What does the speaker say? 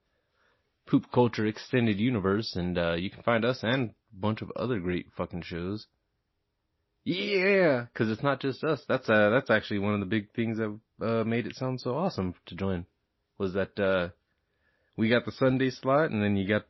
"Poop Culture Extended Universe," and uh, you can find us and a bunch of other great fucking shows. Yeah, because it's not just us. That's uh, that's actually one of the big things that uh, made it sound so awesome to join. Was that uh, we got the Sunday slot, and then you got